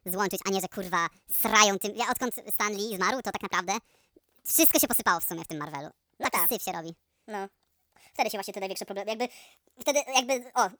Złączyć, a nie, że kurwa srają tym. Ja odkąd Stan Lee zmarł, to tak naprawdę wszystko się posypało w sumie w tym Marvelu. No Taki ta. syf się robi. No. Wtedy się właśnie te największe problemy. Jakby. Wtedy, jakby. O,